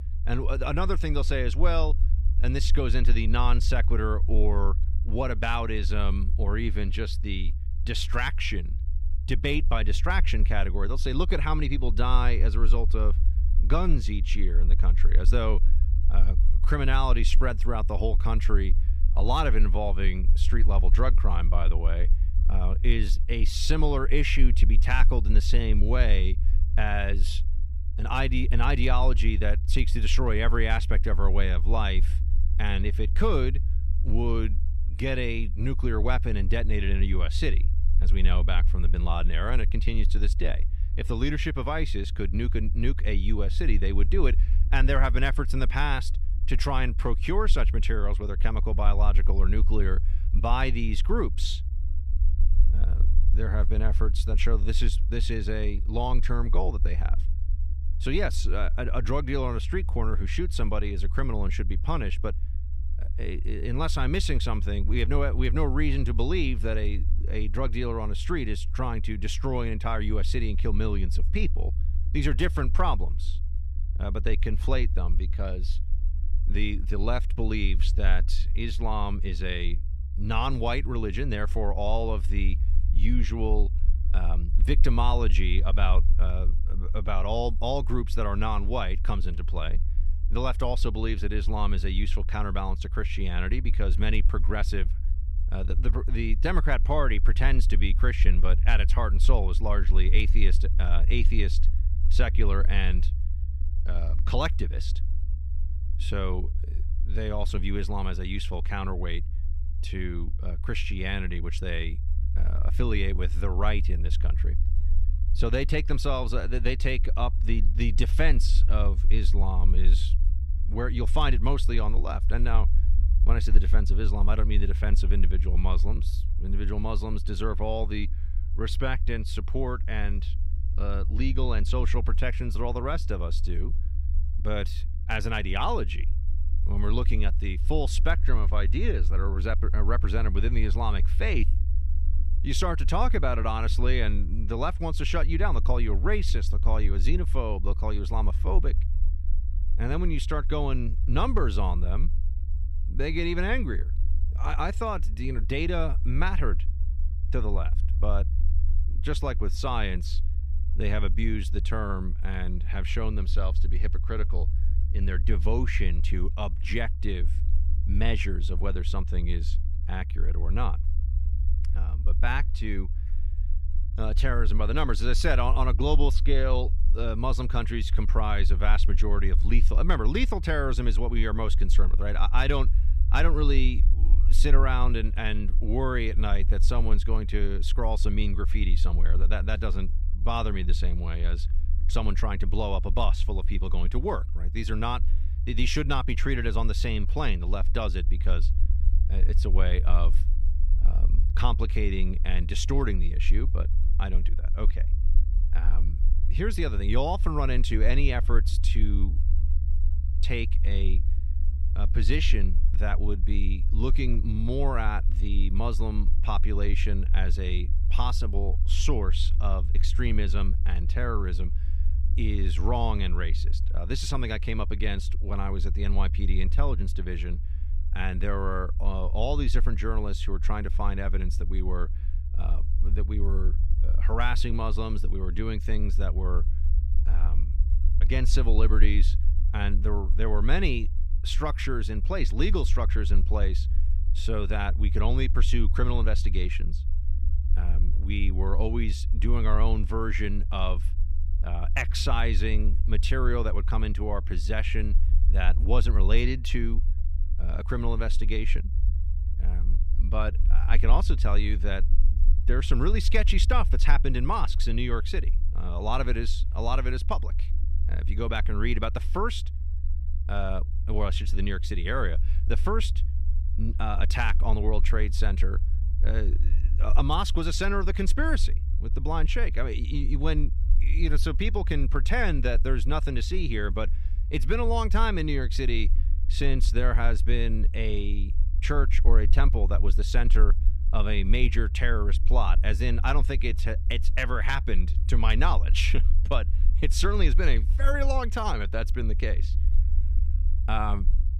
and w- another thing they'll say as well and this goes into the non sequitur or what whataboutism or even just the distraction debate by distraction category they'll say look at how many people die as a result of Guns each year in the country, as though uh, criminality spread throughout the whole country, a lot of it involving street level drug crime, by the way, uh, is a similar issue to be tackled in the same way as an, ide- an ideology that seeks to destroy every aspect of our way of life. And if it could, would get a nuclear weapon and detonate it in a U.S. city. As we know, back from the Bin Laden era, and it continues to this day. If the leadership of ISIS could nuke a, nuke a U.S. city, they would do it. And there have been efforts in the past to try and procure such materials, whether chemical, biological, or nuclear, by these groups. Uh, there have been efforts that show that this is this is a long-term goal that they have. So yes, a, a drug dealer on a street corner who shoots somebody is a criminal and should be punished, but. Uh, unless I'm missing something, we have no we have no reason to believe that a, a drug dealer on a street is trying to destroy an entire U.S. city and kill millions of people. These are different problems, uh, but they conflate them because the, the left believes that Islam is a non-white religion. Therefore, all of the usual um, victimology about uh, about all all groups that are non-white comes into play the left also believes that islam is a useful counterbalance to christianity because many progressive uh, the, the, the democrat party pretends to be christian but at its heart and soul is largely atheist uh, atheist secular and uh, collectivist so they also view islam as a useful counterweight to uh, christianity which they uh, affiliate with the right in this country so they take themselves uh, they take up the the defense of islam is where you'll find it mostly on the left. And now, when I say the defense of Islam, I don't mean the defense of individual Muslims. Individual Muslims deserve all the respect and support and uh, legal and social protections that all the rest of us do. But as an ideology, when we're looking at the full spectrum of ideas that are, resep- are represented within the Islamic faith, you start to talk about it honestly, and the left wants to shut you down. They'll call you a racist, they'll call you a xenophobe, they'll call you Islamophobic. And then, when you start going numbers on them, they get even angrier. I, I thought you know, data mattered to the left. But just like with science, they have abused the term and have shown themselves to be hypocritical in their devotion to objective measures of whether something is accurate or not. Um, but back to. Uh, terrorism by the numbers. As I said, on, on a global scale, uh, Muslim countries comprise a vast majority of lethal. Remember, lethal terrorism is what we are most concerned with, right? I, I don't, I don't really sit around and and worry at night that someone's going to scrawl some mean graffiti somewhere. That, that that doesn't bother me the same way as someone trying to blow up a bus full of people going to work, right? These are not. These should not be treated as on the same plane. The left does it because it's a way of um, complicating and distorting the issue, but. I don't do that. Okay. Um, here's the other thing: you'll often run into any efforts to take a, a position that would be looking more at the Muslim population as a possible source of extremism and terrorism is wrong and racist. Uh, this is something I came up against when I was at the NYPD Intelligence Division, and there were uh, all these different journalists who were trying to find evidence that we were uh, that we were. Uh, harassing Muslims that we were doing things that were um, against civil liberties, and there there were many structures in place, legal structures in place, so that we could only pursue criminal investigations. Um, we were always doing our own version of uh, excising material that would come into our possession that wasn't related to uh, a criminal investigation. Um, but I can also tell you that there's some really sketchy stuff that's happened in mosques in New York City. Uh, a lot of it is, a lot of it is public. Uh, if you go back and read about the first, uh, well, I should say the New York City area, the first uh, attack on the World Trade Center, uh, a mosque was a center of the conspiracy with the blind shake. I mean, you, when, you know, so people can pretend that there's nothing to see here, but it's been a long time in New York City since there has been a church or a temple that was the center of, of a major terrorist plot, as in I don't think it's it's ever happened to my knowledge, but it certainly has been a very long time if that's been the case. Um,